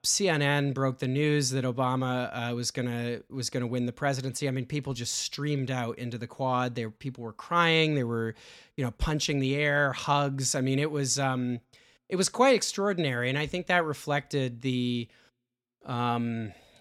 CNN broke the news that Obama uh, was gonna was gonna win the presidency. I mean, people just streamed out into the quad. There, people were crying. They were you know punching the air, hugs. I mean, it was. Um, it was quite extraordinary and i think that reflected the um